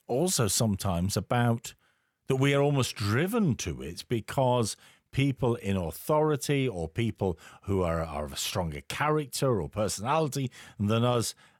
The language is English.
also sometimes about that we are almost driven to it because? people in authority or people who are, are of a stronger character or personality than us